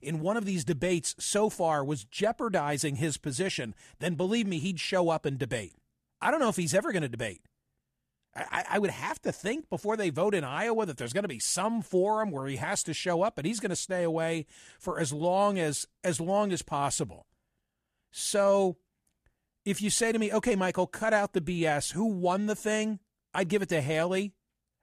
in one of these debates so far was jeopardizing his position, then believe me, he'd show up and debate. I don't know if he's ever going to debate. I would have to think before they vote in Iowa that there's going to be some forum where he has to show up, and he's going to stay away for as long as as long as possible. So, if you say to me, "Okay, Michael, cut out the BS. Who won the thing?" I'd give it to Haley.